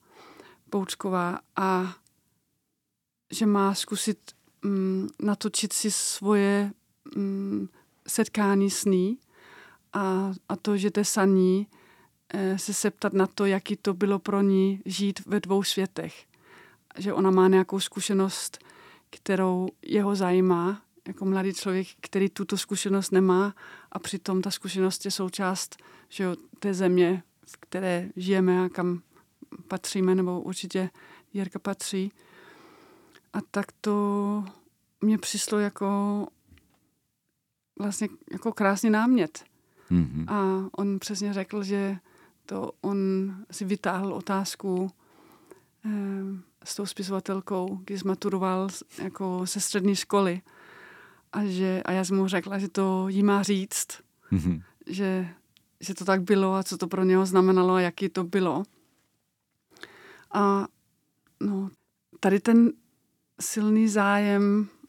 Poučková a že má zkusit natočit si svoje m, setkání s ní a, a to, že te sání e, se septat na to, jaký to bylo pro ní žít ve dvou světech. Že ona má nějakou zkušenost, kterou jeho zajímá, jako mladý člověk, který tuto zkušenost nemá a přitom ta zkušenost je součást že jo, té země, v které žijeme a kam patříme, nebo určitě Jirka patří. A tak to mě přišlo jako vlastně jako krásný námět. Mm-hmm. A on přesně řekl, že to on si vytáhl otázku eh, s tou spisovatelkou, když maturoval jako se střední školy. A, že, a já jsem mu řekla, že to jí má říct. Mm-hmm. Že, že to tak bylo a co to pro něho znamenalo a jaký to bylo. A no, tady ten silný zájem